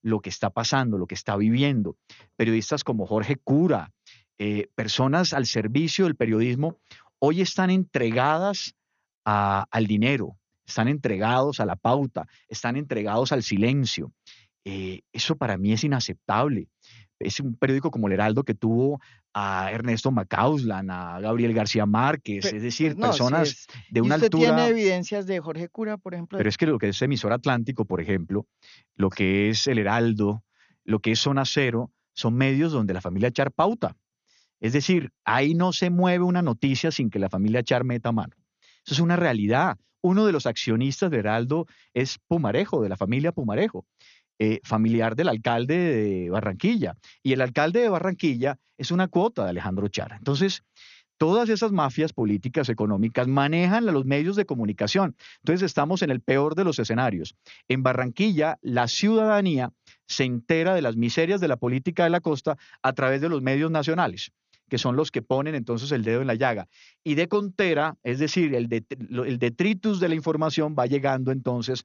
lo que está pasando, lo que está viviendo. Periodistas como Jorge Cura, eh, personas al servicio del periodismo, hoy están entregadas a, al dinero, están entregados a la pauta, están entregados al silencio. Eh, eso para mí es inaceptable. Es un periódico como el Heraldo que tuvo a Ernesto Macauslan, a Gabriel García Márquez, pero, es decir, no, personas si es. de una usted altura. ¿Usted tiene evidencias de Jorge Cura, por ejemplo. Pero de... es que lo que es Emisor Atlántico, por ejemplo, lo que es el Heraldo, lo que es Zona Cero, son medios donde la familia Char pauta. Es decir, ahí no se mueve una noticia sin que la familia Char meta mano. Eso es una realidad. Uno de los accionistas de Heraldo es Pumarejo, de la familia Pumarejo familiar del alcalde de Barranquilla. Y el alcalde de Barranquilla es una cuota de Alejandro Chara. Entonces, todas esas mafias políticas económicas manejan los medios de comunicación. Entonces, estamos en el peor de los escenarios. En Barranquilla, la ciudadanía se entera de las miserias de la política de la costa a través de los medios nacionales que son los que ponen entonces el dedo en la llaga. Y de contera, es decir, el, de, el detritus de la información va llegando entonces